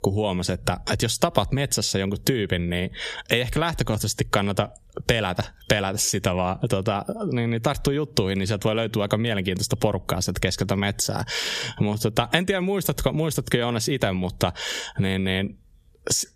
kun huomasi, että, että, jos tapaat metsässä jonkun tyypin, niin ei ehkä lähtökohtaisesti kannata pelätä, pelätä sitä, vaan tuota, niin, niin tarttuu juttuihin, niin sieltä voi löytyä aika mielenkiintoista porukkaa että keskeltä metsää. Mut, tuota, en tiedä, muistatko, muistatko jo onnes itse, mutta niin, niin,